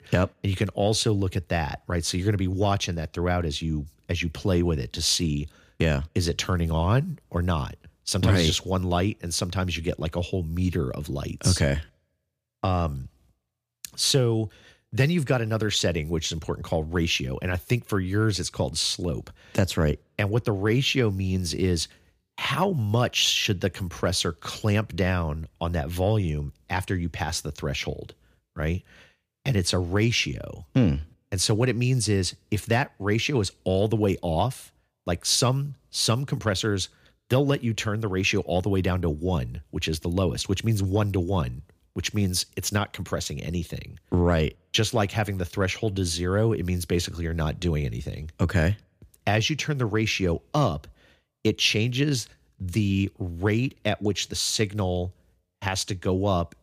Yep. And you can also look at that, right? So you're going to be watching that throughout as you as you play with it to see, yeah, is it turning on or not? Sometimes right. it's just one light, and sometimes you get like a whole meter of lights. Okay. Um. So then you've got another setting which is important called ratio, and I think for yours it's called slope. That's right. And what the ratio means is. How much should the compressor clamp down on that volume after you pass the threshold, right? And it's a ratio. Hmm. And so, what it means is if that ratio is all the way off, like some, some compressors, they'll let you turn the ratio all the way down to one, which is the lowest, which means one to one, which means it's not compressing anything. Right. Just like having the threshold to zero, it means basically you're not doing anything. Okay. As you turn the ratio up, it changes the rate at which the signal has to go up